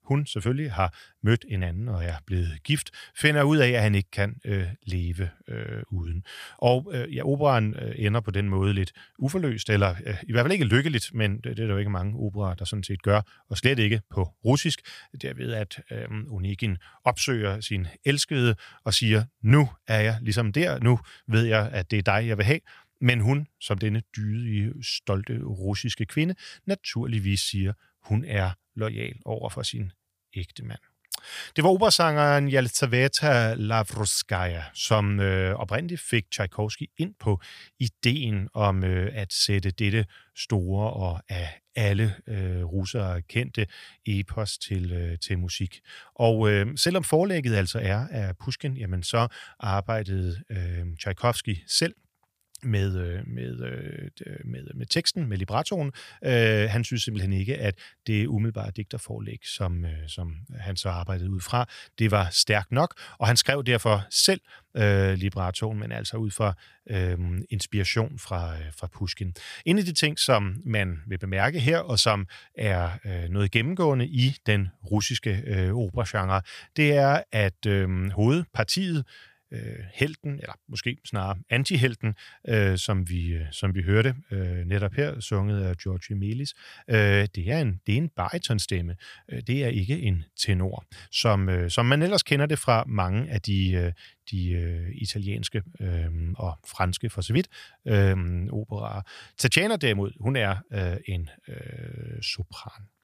hun selvfølgelig har mødt en anden og er blevet gift, finder ud af, at han ikke kan øh, leve øh, uden. Og øh, ja, operan øh, ender på den måde lidt uforløst, eller øh, i hvert fald ikke lykkeligt, men det, det er der jo ikke mange operer, der sådan set gør, og slet ikke på russisk, der ved, at Unikin øh, opsøger sin elskede og siger, nu er jeg ligesom der, nu ved jeg, at det er dig, jeg vil have. Men hun, som denne dyde, stolte russiske kvinde, naturligvis siger, hun er lojal over for sin ægte mand. Det var operasangeren Jaltaveta Lavroskaya, som øh, oprindeligt fik Tchaikovsky ind på ideen om øh, at sætte dette store og af alle øh, russere kendte epos til, øh, til musik. Og øh, selvom forlægget altså er af Pushkin, jamen så arbejdede øh, Tchaikovsky selv. Med med, med med teksten, med libratonen. Uh, han synes simpelthen ikke, at det umiddelbare digterforlæg, som, som han så arbejdede ud fra, det var stærkt nok. Og han skrev derfor selv uh, libratonen, men altså ud for, uh, inspiration fra inspiration uh, fra Pushkin. En af de ting, som man vil bemærke her, og som er uh, noget gennemgående i den russiske uh, opera det er, at uh, hovedpartiet helten, eller måske snarere antihelten, øh, som vi som vi hørte øh, netop her, sunget af Georgie Melis. Øh, det er en, en baritonstemme. Øh, det er ikke en tenor, som, øh, som man ellers kender det fra mange af de, øh, de øh, italienske øh, og franske for så vidt øh, Tatjana derimod, hun er øh, en øh, sopran.